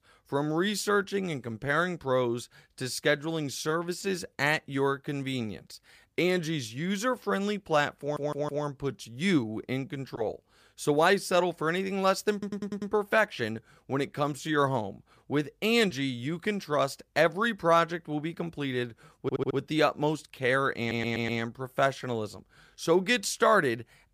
from researching and comparing pros to scheduling services at your convenience. Angie's user friendly platform puts you in control. So, why settle for anything less than perfection when it comes to your home? With Angie, you can trust every project will be completed with the utmost care and professionalism. So, get started